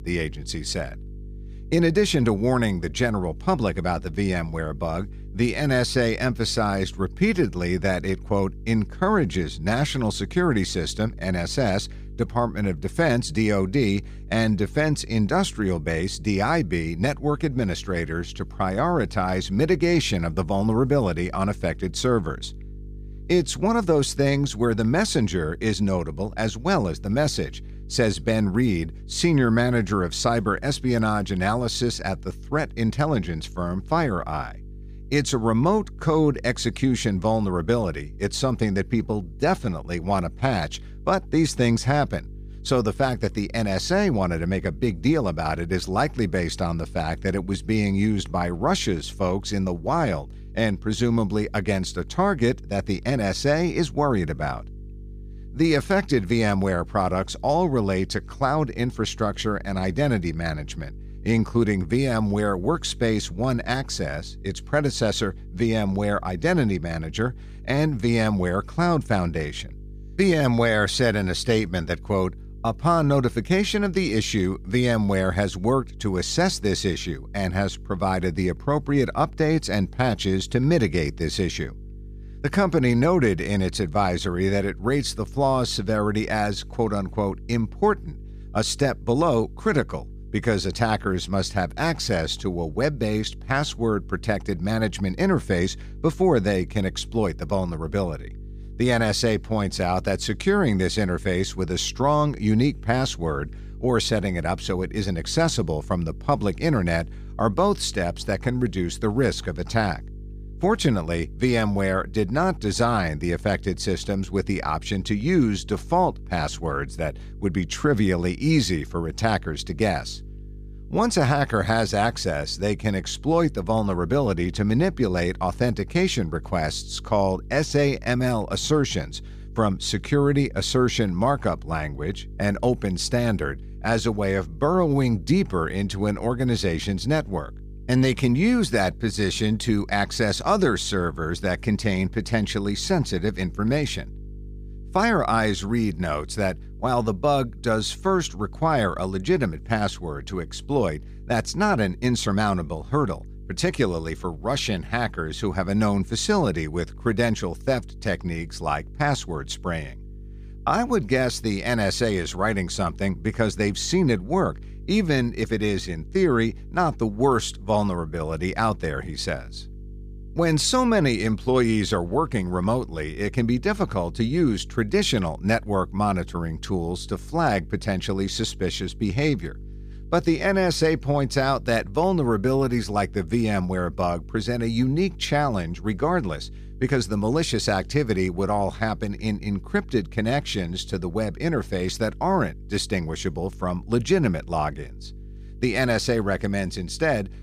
the agency said. In addition to warning the general public about the VMware bug, the NSA emphasized repeatedly that it, quote, encourages National Security System, NSS, Department of Defense, DOD, and Defense Industrial Base, DIB, network administrators to prioritize mitigation of the vulnerability on affected servers. It's one of those things where the messenger is notable as well as the message. Says Ben Reed, senior manager of cyber espionage analysis at the threat intelligence firm FireEye. It's a remote code execution vulnerability. It's something that people definitely want to patch, but these things happen. So the fact that the NSA wanted to make a big deal about it is likely based on the fact that it was being used by Russia's folks in the wild and presumably against a target that the NSA is worried about the affected vmware products all relate to cloud infrastructure and identity management including vmware workspace one access its predecessor vmware identity manager and vmware cloud foundation vmware said in a statement that quote upon notification of the issue vmware has worked to assess this issue and has provided the appropriate updates and patches to mitigate this issue the company noted in its advisory that it rates the flaw's severity as quote unquote important, a step below critical, because attackers must have access to a web based password protected management interface before they can exploit the vulnerability. The NSA points out that securing this interface with a strong unique password or setting it up so it isn't accessible from the public internet are both steps that can reduce the risk of attack. Fortunately, VMware did not design the affected systems with the option to use default passwords that would be trivially easy for attackers to guess. Once a hacker has access, they can exploit the vulnerability to manipulate authentication requests called SAML assertions from Security Assertion Markup Language, an open standard, as a way of burrowing deeper into an organization's network. And they can use that position to access other servers that contain potentially sensitive information. FireEyes Read notes that while the bug does first require a legitimate password to exploit, that's not an insurmountable hurdle, particularly for Russian hackers who have a known facility with credential theft techniques like password spraying. I would guess the NSA is writing something because they've seen it work, even if it is, in theory, not the worst vulnerability out there, he says. When so many employees are working remotely, it can be difficult to use traditional network monitoring tools to flag potentially suspicious behavior. But the NSA points out that vulnerabilities like the VMware bug present a unique challenge regardless, because the malicious activity would all happen in encrypted connections to the web interface that aren't distinguishable from legitimate logins. The NSA recommends instead